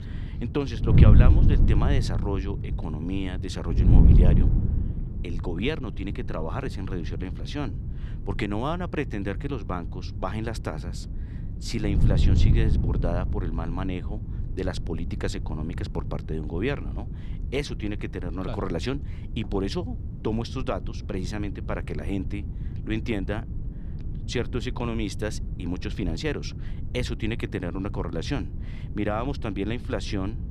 Entonces, lo que hablamos del tema de desarrollo, economía, desarrollo inmobiliario, el gobierno tiene que trabajar es en reducir la inflación, porque no van a pretender que los bancos bajen las tasas si la inflación sigue desbordada por el mal manejo de las políticas económicas por parte de un gobierno, ¿no? Eso tiene que tener una claro. correlación y por eso tomo estos datos precisamente para que la gente lo entienda ciertos economistas y muchos financieros. Eso tiene que tener una correlación. Mirábamos también la inflación,